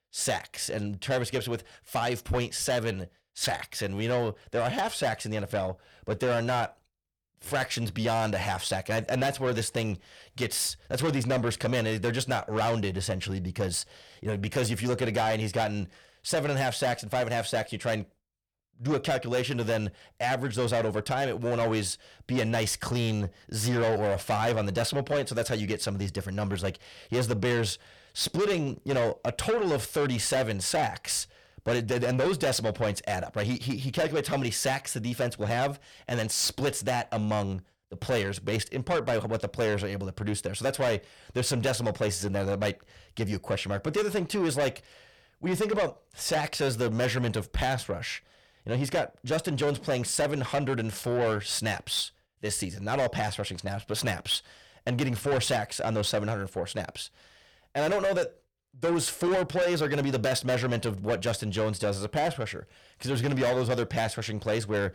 sacks and Travis Gibson with 5.7 sacks. And we know there are half sacks in the NFL, but there are not fractions beyond a half sack. And, I, and that's where this thing gets, that's where these numbers come in. They're just not rounded, essentially, because, you know, because if you look at a guy and he's gotten seven and a half sacks and five and a half sacks, you try and do a calculation to then average those out over time it won't always be a nice clean zero or a five on the decimal point so that's how you get some of these different numbers like he has the bears splitting you know a total of 37 sacks but it and those decimal points add up right he, he he calculates how many sacks the defense will have and then splits that among the players based in part by what the players are able to produce there so that's why there's some decimal places in there that might give you a question mark but the other thing too is like when you think about sacks as the measurement of pass rush you know, he's got Justin Jones playing 704 snaps this season. Not all pass rushing snaps, but snaps. And getting four sacks on those 704 snaps. And I don't know that those four plays are going to be the best measurement of what Justin Jones does as a pass rusher. Because there's going to be all those other pass rushing plays where